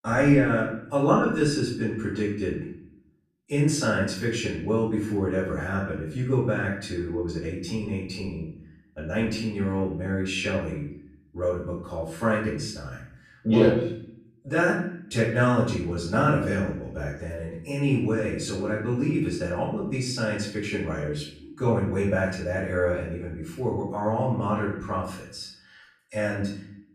i uh a lot of this has been predicted in science fiction well before it ever happened if you go back to what was it 1818 a 19 year old mary shelley wrote a book called frankenstein yes that Technology was not available back then in any way. So, what I believe is that all of these science fiction writers, going way back to that era and even before, are all modern prophets. And